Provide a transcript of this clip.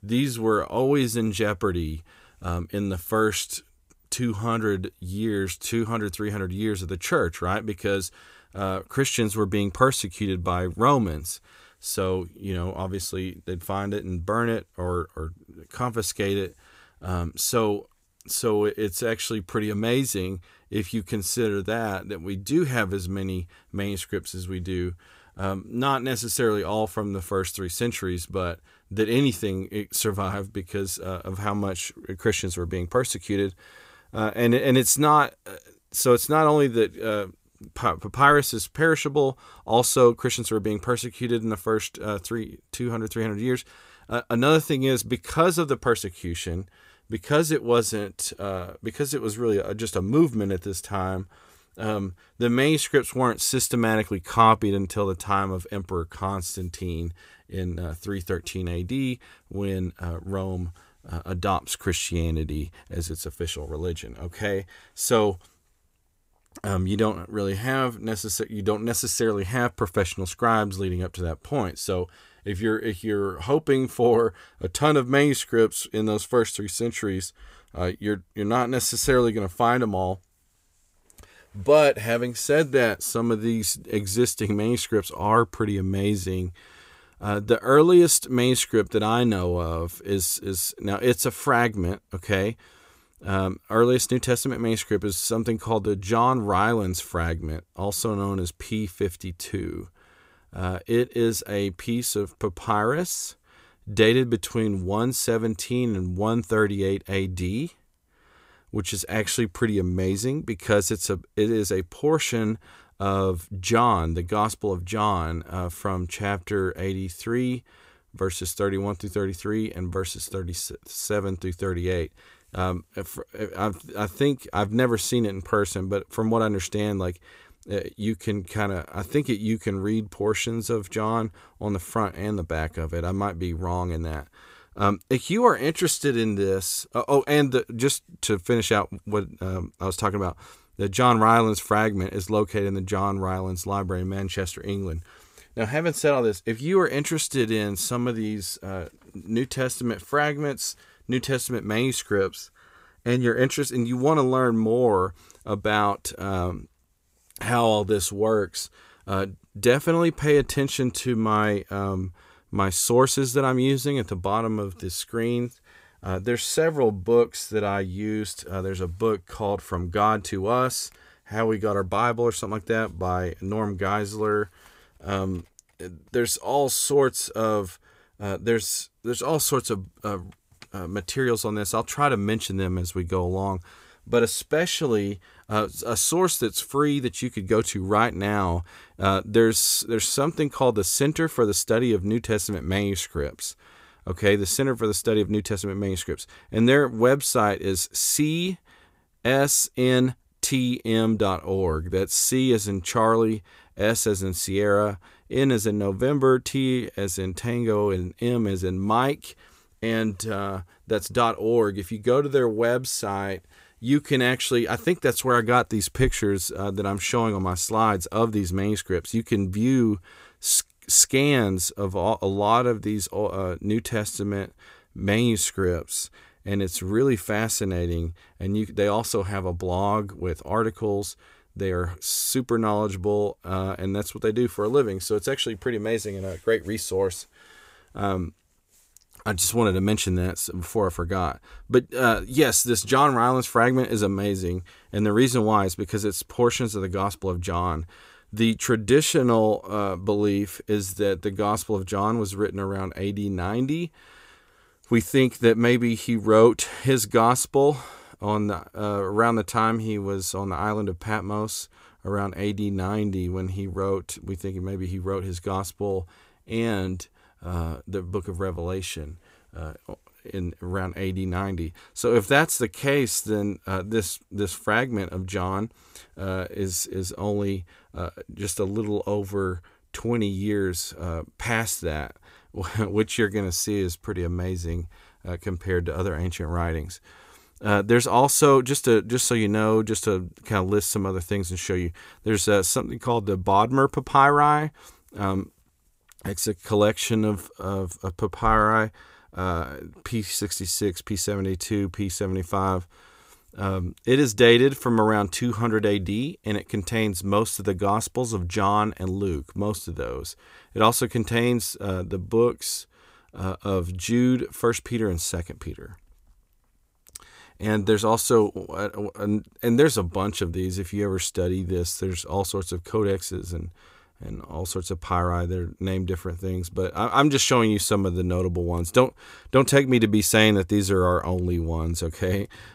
these were always in jeopardy um, in the first 200 years, 200, 300 years of the church right because, uh, Christians were being persecuted by Romans, so you know, obviously they'd find it and burn it or or confiscate it. Um, so, so it's actually pretty amazing if you consider that that we do have as many manuscripts as we do, um, not necessarily all from the first three centuries, but that anything survived because uh, of how much Christians were being persecuted, uh, and and it's not so it's not only that. Uh, Papyrus is perishable. Also, Christians were being persecuted in the first uh, three, two hundred, three hundred years. Uh, another thing is because of the persecution, because it wasn't, uh, because it was really a, just a movement at this time, um, the manuscripts weren't systematically copied until the time of Emperor Constantine in uh, three thirteen A.D. When uh, Rome uh, adopts Christianity as its official religion. Okay, so. Um, you don't really have necessi- You don't necessarily have professional scribes leading up to that point. So if you're if you're hoping for a ton of manuscripts in those first three centuries, uh, you're you're not necessarily going to find them all. But having said that, some of these existing manuscripts are pretty amazing. Uh, the earliest manuscript that I know of is is now it's a fragment. Okay. Um, earliest New Testament manuscript is something called the John Rylands Fragment, also known as P52. Uh, it is a piece of papyrus dated between 117 and 138 AD, which is actually pretty amazing because it's a, it is a portion of John, the Gospel of John, uh, from chapter 83, verses 31 through 33, and verses 37 through 38. Um, if, if I've, I think I've never seen it in person, but from what I understand, like you can kind of I think it, you can read portions of John on the front and the back of it. I might be wrong in that. Um, if you are interested in this, oh and the, just to finish out what um, I was talking about, the John Rylands fragment is located in the John Rylands Library in Manchester, England. Now having said all this, if you are interested in some of these uh, New Testament fragments, New Testament manuscripts, and your interest, and you want to learn more about um, how all this works. Uh, definitely pay attention to my um, my sources that I'm using at the bottom of the screen. Uh, there's several books that I used. Uh, there's a book called "From God to Us: How We Got Our Bible" or something like that by Norm Geisler. Um, there's all sorts of uh, there's there's all sorts of uh, uh, materials on this, I'll try to mention them as we go along, but especially uh, a source that's free that you could go to right now. Uh, there's there's something called the Center for the Study of New Testament Manuscripts. Okay, the Center for the Study of New Testament Manuscripts, and their website is csntm.org. dot That C is in Charlie, S as in Sierra, N is in November, T as in Tango, and M is in Mike and uh, that's dot org if you go to their website you can actually i think that's where i got these pictures uh, that i'm showing on my slides of these manuscripts you can view sc- scans of all, a lot of these uh, new testament manuscripts and it's really fascinating and you, they also have a blog with articles they're super knowledgeable uh, and that's what they do for a living so it's actually pretty amazing and a great resource um, I just wanted to mention that before I forgot. But uh, yes, this John Rylance fragment is amazing. And the reason why is because it's portions of the Gospel of John. The traditional uh, belief is that the Gospel of John was written around AD 90. We think that maybe he wrote his Gospel on the, uh, around the time he was on the island of Patmos around AD 90, when he wrote, we think maybe he wrote his Gospel and. Uh, the Book of Revelation uh, in around AD 90. So if that's the case, then uh, this this fragment of John uh, is is only uh, just a little over twenty years uh, past that, which you're going to see is pretty amazing uh, compared to other ancient writings. Uh, there's also just to, just so you know, just to kind of list some other things and show you. There's uh, something called the Bodmer Papyri. Um, it's a collection of, of, of papyri uh, P66, P72, P75. Um, it is dated from around 200 AD and it contains most of the Gospels of John and Luke, most of those. It also contains uh, the books uh, of Jude, first Peter and second Peter. And there's also and, and there's a bunch of these if you ever study this, there's all sorts of codexes and and all sorts of pyri they are named different things, but I, I'm just showing you some of the notable ones. Don't don't take me to be saying that these are our only ones, okay?